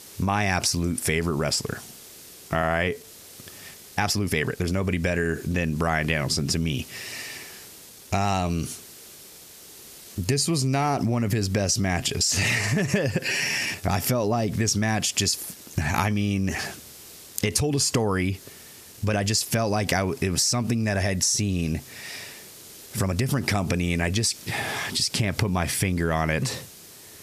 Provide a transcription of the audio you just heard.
my absolute favorite wrestler. All right. Absolute favorite. There's nobody better than Brian Danielson to me. Um, this was not one of his best matches. I felt like this match just I mean it told a story but I just felt like I it was something that I had seen from a different company and I just just can't put my finger on it.